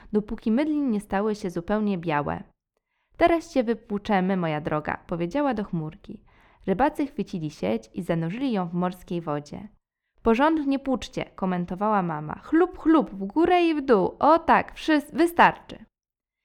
dopóki mydliń nie stały się zupełnie białe. Teraz się wypłuczemy, moja droga, powiedziała do chmurki. Rybacy chwycili sieć i zanurzyli ją w morskiej wodzie. Porządnie puczcie, komentowała mama. Chlub, chlup w górę i w dół. O tak wszyst wystarczy.